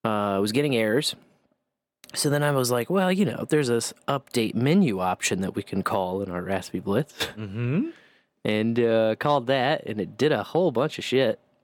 I was getting errors. So then I was like, well, you know, there's this update menu option that we can call in our Raspbi Blitz. Mm-hmm. and uh, called that, and it did a whole bunch of shit.